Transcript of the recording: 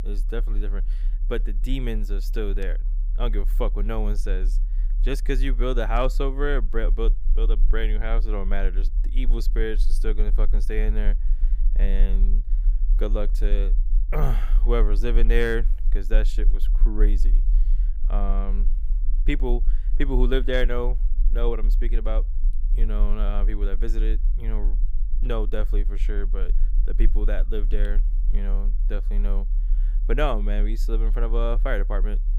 It's definitely different But the demons are still there I don't give a fuck what no one says Just cause you build a house over it, build, build a brand new house It don't matter just The evil spirits are still gonna fucking stay in there And Good luck to Whoever's living there Cause that shit was crazy Um People People who live there know Know what I'm speaking about You know uh, People that visited You know no definitely for sure but the people that live there you know definitely know but no man we used to live in front of a fire department